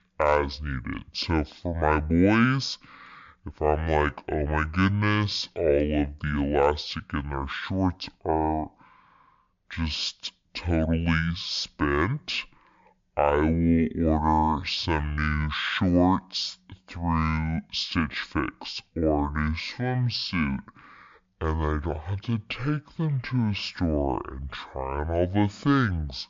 as needed. So, for my boys, if I'm like, oh my goodness, all of the elastic in their shorts are just totally spent, I will order some new shorts through Stitch Fix or a new swimsuit. And I don't have to take them to a store and try on all the things.